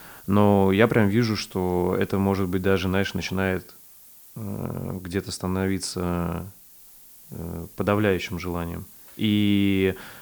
Но я прям вижу, что это может быть даже, знаешь, начинает где-то становиться подавляющим желанием. И